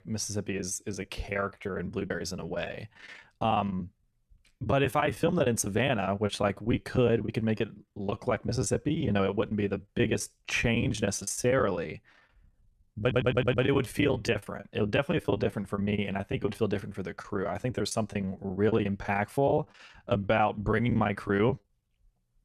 Mississippi is is a character in Blueberries in a way. Um, but if I filmed that in Savannah, which like we could, we could make it look like Mississippi. You know, it wouldn't be the biggest change necessarily, but it would feel different. It would definitely feel different for me, and I think it would feel different for the crew. I think there's something really impactful about bringing my crew.